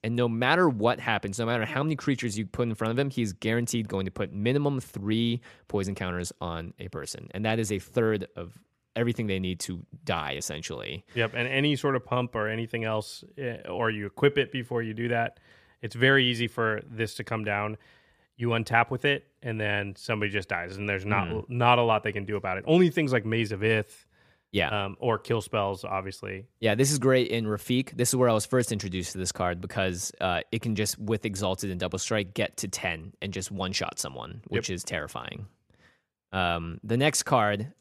and no matter what happens no matter how many creatures you put in front of him he's guaranteed going to put minimum three poison counters on a person and that is a third of everything they need to die essentially yep and any sort of pump or anything else or you equip it before you do that it's very easy for this to come down you untap with it and then somebody just dies and there's not, mm. not a lot they can do about it only things like maze of ith yeah. Um, or kill spells, obviously. Yeah, this is great in Rafik. This is where I was first introduced to this card because uh, it can just, with Exalted and Double Strike, get to 10 and just one shot someone, which yep. is terrifying. Um, the next card